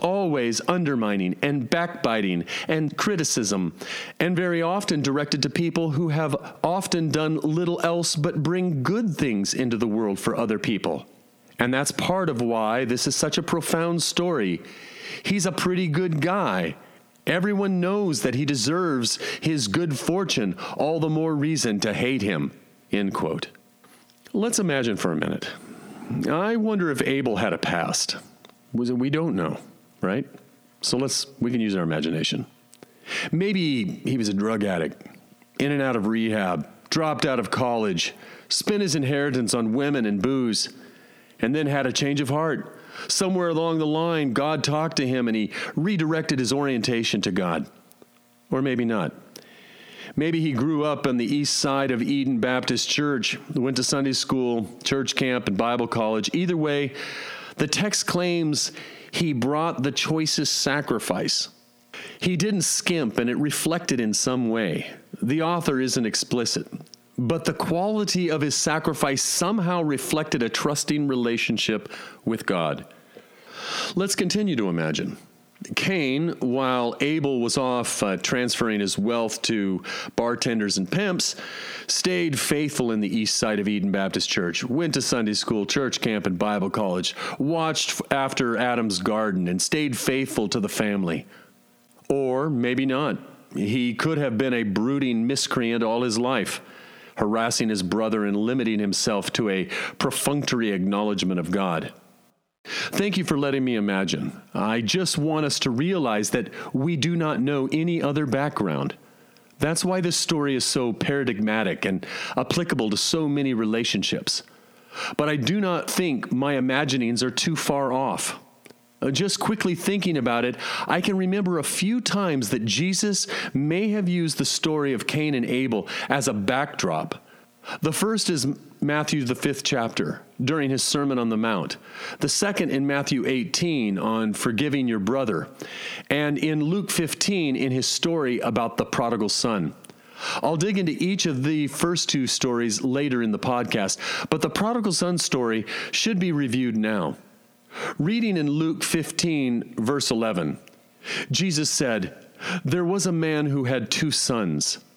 always undermining and backbiting and criticism, and very often directed to people who have often done little else but bring good things into the world for other people. And that's part of why this is such a profound story. He's a pretty good guy. Everyone knows that he deserves his good fortune, all the more reason to hate him. Quote. Let's imagine for a minute. I wonder if Abel had a past was we don't know right so let's we can use our imagination maybe he was a drug addict in and out of rehab dropped out of college spent his inheritance on women and booze and then had a change of heart somewhere along the line god talked to him and he redirected his orientation to god or maybe not maybe he grew up on the east side of eden baptist church went to sunday school church camp and bible college either way the text claims he brought the choicest sacrifice. He didn't skimp, and it reflected in some way. The author isn't explicit. But the quality of his sacrifice somehow reflected a trusting relationship with God. Let's continue to imagine. Cain, while Abel was off uh, transferring his wealth to bartenders and pimps, Stayed faithful in the east side of Eden Baptist Church, went to Sunday school, church camp, and Bible college, watched after Adam's garden, and stayed faithful to the family. Or maybe not. He could have been a brooding miscreant all his life, harassing his brother and limiting himself to a perfunctory acknowledgement of God. Thank you for letting me imagine. I just want us to realize that we do not know any other background. That's why this story is so paradigmatic and applicable to so many relationships. But I do not think my imaginings are too far off. Just quickly thinking about it, I can remember a few times that Jesus may have used the story of Cain and Abel as a backdrop. The first is Matthew, the fifth chapter, during his Sermon on the Mount. The second, in Matthew 18, on forgiving your brother and in Luke 15 in his story about the prodigal son i'll dig into each of the first two stories later in the podcast but the prodigal son story should be reviewed now reading in Luke 15 verse 11 jesus said there was a man who had two sons